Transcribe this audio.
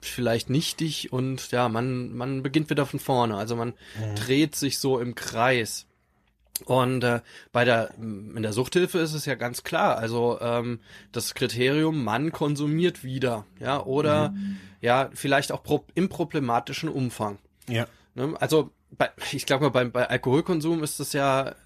vielleicht nichtig und ja man man beginnt wieder von vorne, also man Mhm. dreht sich so im Kreis und äh, bei der in der Suchthilfe ist es ja ganz klar, also ähm, das Kriterium man konsumiert wieder, ja oder Mhm. ja vielleicht auch im problematischen Umfang, ja also bei, ich glaube, bei Alkoholkonsum ist es ja äh,